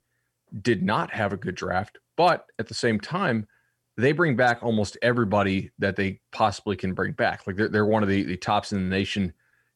did not have a good draft but at the same time they bring back almost everybody that they possibly can bring back like they're, they're one of the, the tops in the nation